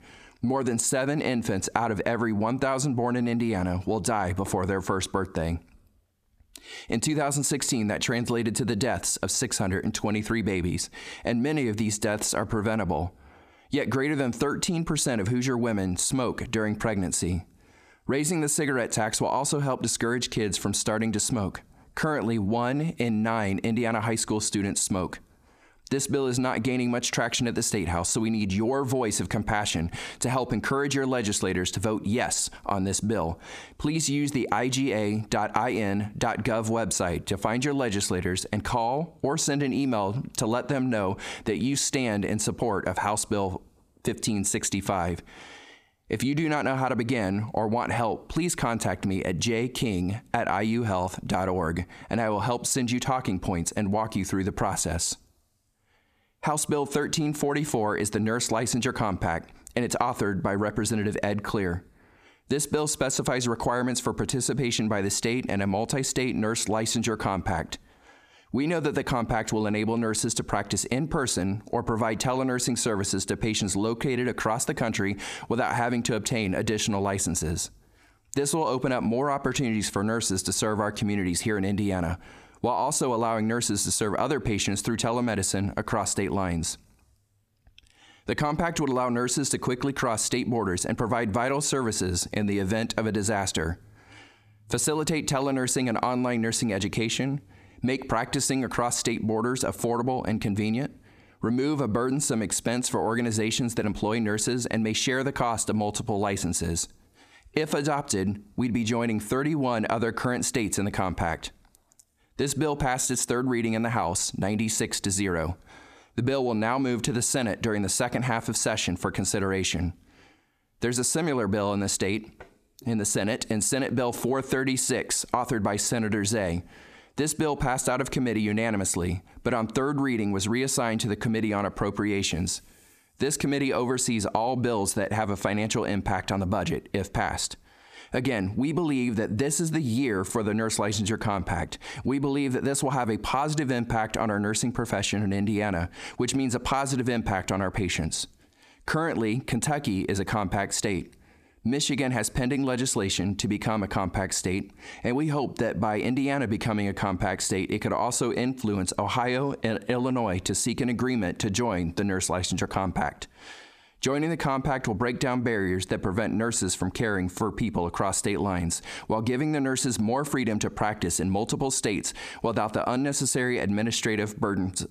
More than seven infants out of every 1,000 born in Indiana will die before their first birthday. In 2016, that translated to the deaths of 623 babies, and many of these deaths are preventable. Yet, greater than 13% of Hoosier women smoke during pregnancy. Raising the cigarette tax will also help discourage kids from starting to smoke. Currently, one in nine Indiana high school students smoke. This bill is not gaining much traction at the State House, so we need your voice of compassion to help encourage your legislators to vote yes on this bill. Please use the iga.in.gov website to find your legislators and call or send an email to let them know that you stand in support of House Bill 1565. If you do not know how to begin or want help, please contact me at Jking at iuhealth.org and I will help send you talking points and walk you through the process. House Bill 1344 is the Nurse Licensure Compact, and it's authored by Representative Ed Clear. This bill specifies requirements for participation by the state and a multi state nurse licensure compact. We know that the compact will enable nurses to practice in person or provide telenursing services to patients located across the country without having to obtain additional licenses. This will open up more opportunities for nurses to serve our communities here in Indiana. While also allowing nurses to serve other patients through telemedicine across state lines. The compact would allow nurses to quickly cross state borders and provide vital services in the event of a disaster, facilitate telenursing and online nursing education, make practicing across state borders affordable and convenient, remove a burdensome expense for organizations that employ nurses and may share the cost of multiple licenses. If adopted, we'd be joining 31 other current states in the compact this bill passed its third reading in the house 96 to 0. the bill will now move to the senate during the second half of session for consideration. there's a similar bill in the state in the senate in senate bill 436 authored by senator zay. this bill passed out of committee unanimously but on third reading was reassigned to the committee on appropriations. this committee oversees all bills that have a financial impact on the budget if passed. Again, we believe that this is the year for the Nurse Licensure Compact. We believe that this will have a positive impact on our nursing profession in Indiana, which means a positive impact on our patients. Currently, Kentucky is a compact state. Michigan has pending legislation to become a compact state, and we hope that by Indiana becoming a compact state, it could also influence Ohio and Illinois to seek an agreement to join the Nurse Licensure Compact. Joining the compact will break down barriers that prevent nurses from caring for people across state lines, while giving the nurses more freedom to practice in multiple states without the unnecessary administrative burdens